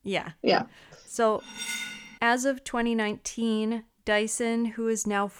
Yeah. Yeah. So as of 2019 dyson who is now